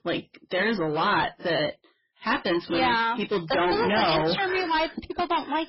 Like there's a lot that happens when yeah, people don't know. me why people don't